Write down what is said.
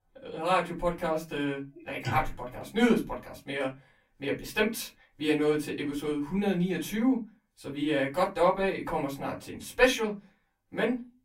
radio podcast. nej, øh, ikke podcast, mere, mere bestemt. Vi er nået til episode 129, så vi er godt deroppe af, kommer snart til en special. Men